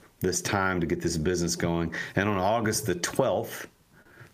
this time to get this business going and on august the 12th